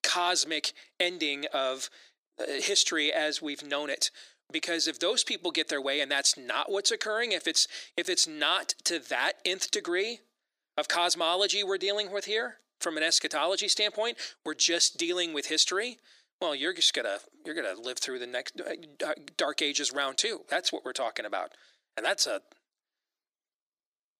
cosmic ending of uh, history as we've known it because if those people get their way and that's not what's occurring, if it's if it's not to that nth degree of cosmology we're dealing with here from an eschatology standpoint, we're just dealing with history. Well, you're just gonna you're gonna live through the next dark ages round two. That's what we're talking about, and that's a